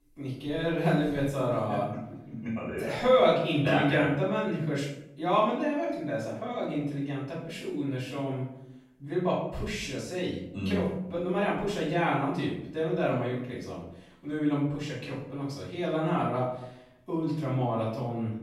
eller du vet så här, ja, här Högintelligenta människor. Ja men det är verkligen det, så här högintelligenta personer som vill bara pusha sig, mm. kroppen, de har redan pushat hjärnan typ, det är väl där de har gjort liksom. Och nu vill de pusha kroppen också, hela den här uh,